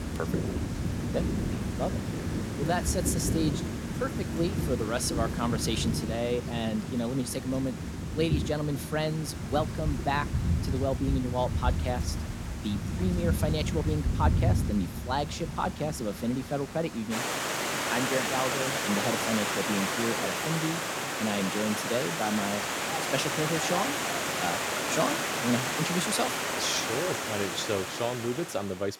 perfect yeah love it well that sets the stage Perfectly for the rest of our conversation today, and you know, let me just take a moment, ladies, gentlemen, friends. Welcome back to the Well Being in Your Wallet podcast, the premier financial well being podcast and the flagship podcast of Affinity Federal Credit Union. I'm Grant Gallagher. I'm the head of financial well being here at Affinity, and I am joined today by my special co-host Sean. Uh, Sean, you want to introduce yourself? Sure. My name is so Sean Lubitz. I'm the